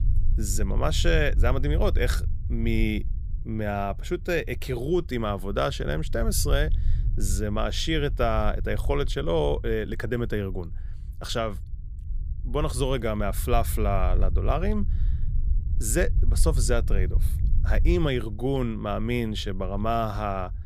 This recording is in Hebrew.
זה ממש זה היה מדהים לראות איך מ.. מהפשוט היכרות עם העבודה של m12 זה מעשיר את, ה- את היכולת שלו לקדם את הארגון. עכשיו. בוא נחזור רגע מהפלאף לדולרים זה בסוף זה הטרייד אוף האם הארגון מאמין שברמה